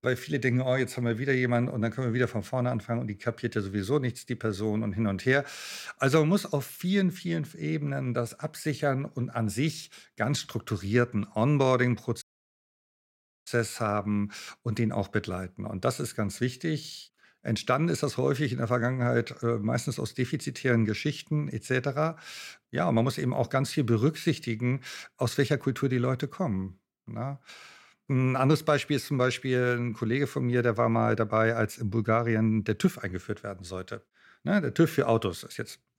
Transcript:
Weil viele denken, oh, jetzt haben wir wieder jemanden und dann können wir wieder von vorne anfangen und die kapiert ja sowieso nichts, die Person und hin und her. Also man muss auf vielen, vielen Ebenen das absichern und an sich ganz strukturierten Onboarding-Prozess haben und den auch begleiten. Und das ist ganz wichtig. Entstanden ist das häufig in der Vergangenheit äh, meistens aus defizitären Geschichten etc. Ja, und man muss eben auch ganz viel berücksichtigen, aus welcher Kultur die Leute kommen. Na? Ein anderes Beispiel ist zum Beispiel ein Kollege von mir, der war mal dabei, als in Bulgarien der TÜV eingeführt werden sollte. Na, der TÜV für Autos ist jetzt